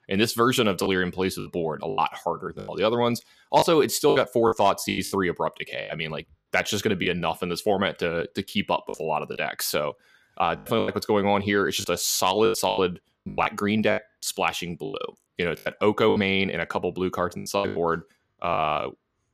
And this version of Delirium plays to the board a lot harder than all the other ones. Also, it's still got four Thought Seize, three Abrupt Decay. I mean, like that's just going to be enough in this format to, to keep up with a lot of the decks. So, uh, definitely like what's going on here. It's just a solid, solid black green deck, splashing blue. You know, it's got Oko main and a couple blue cards in the sideboard.